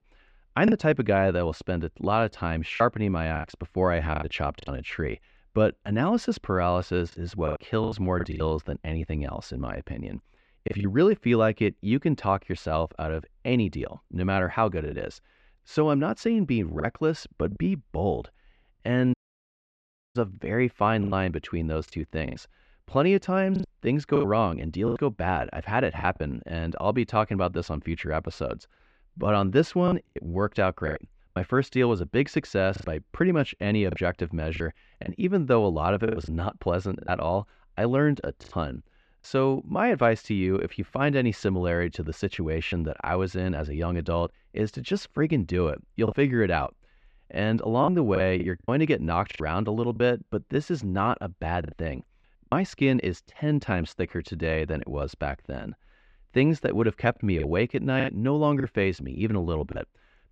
I'm the type of guy that will spend a lot of time sharpening my axe before I have to chop down a tree. But analysis paralysis is what kills more deals than anything else, in my opinion. If you really feel like it, you can talk yourself out of any deal, no matter how good it is. So I'm not saying be reckless, but be bold. And there's a very fine line between those two things. Plenty of times, things go wrong and deals go bad. I've had it happen, and I'll be talking about this on future episodes. But on this one, it worked out great. My first deal was a big success by pretty much any objective measure, and even though a lot of it was not pleasant at all, I learned a ton. So, my advice to you, if you find any similarity to the situation that I was in as a young adult, is to just friggin' do it. You'll figure it out. And along the way, you're going to get knocked around a little bit, but this is not a bad thing. My skin is 10 times thicker today than it was back then. Things that would have kept me awake at night no longer faze me even a little bit.